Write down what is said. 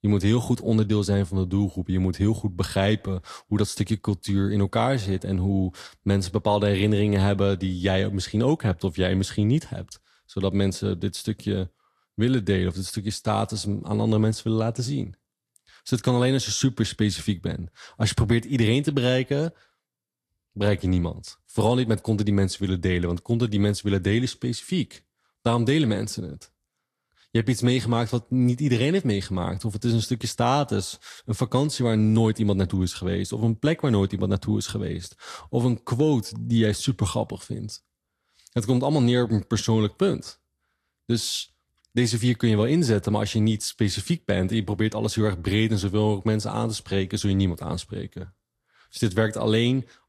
Je moet heel goed onderdeel zijn van de doelgroep. Je moet heel goed begrijpen hoe dat stukje cultuur in elkaar zit en hoe mensen bepaalde herinneringen hebben die jij misschien ook hebt of jij misschien niet hebt. Zodat mensen dit stukje willen delen of dit stukje status aan andere mensen willen laten zien. Dus het kan alleen als je super specifiek bent. Als je probeert iedereen te bereiken. Bereik je niemand? Vooral niet met content die mensen willen delen. Want content die mensen willen delen is specifiek. Daarom delen mensen het. Je hebt iets meegemaakt wat niet iedereen heeft meegemaakt. Of het is een stukje status. Een vakantie waar nooit iemand naartoe is geweest. Of een plek waar nooit iemand naartoe is geweest. Of een quote die jij super grappig vindt. Het komt allemaal neer op een persoonlijk punt. Dus deze vier kun je wel inzetten. Maar als je niet specifiek bent en je probeert alles heel erg breed en zoveel mogelijk mensen aan te spreken, zul je niemand aanspreken. Dus dit werkt alleen